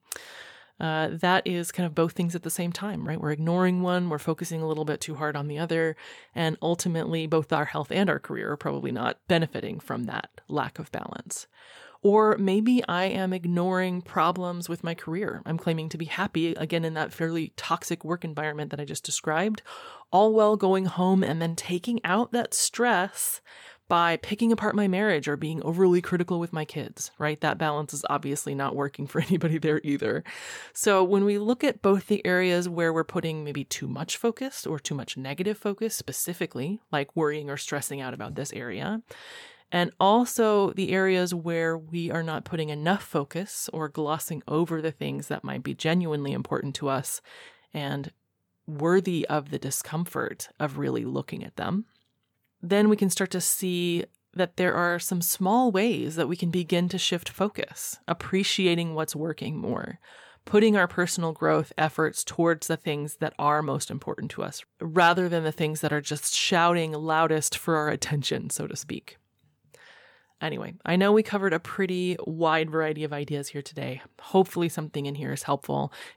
Uh, that is kind of both things at the same time, right? We're ignoring one, we're focusing a little bit too hard on the other, and ultimately, both our health and our career are probably not benefiting from that lack of balance. Or maybe I am ignoring problems with my career. I'm claiming to be happy again in that fairly toxic work environment that I just described, all while going home and then taking out that stress. By picking apart my marriage or being overly critical with my kids, right? That balance is obviously not working for anybody there either. So, when we look at both the areas where we're putting maybe too much focus or too much negative focus, specifically like worrying or stressing out about this area, and also the areas where we are not putting enough focus or glossing over the things that might be genuinely important to us and worthy of the discomfort of really looking at them. Then we can start to see that there are some small ways that we can begin to shift focus, appreciating what's working more, putting our personal growth efforts towards the things that are most important to us rather than the things that are just shouting loudest for our attention, so to speak. Anyway, I know we covered a pretty wide variety of ideas here today. Hopefully, something in here is helpful.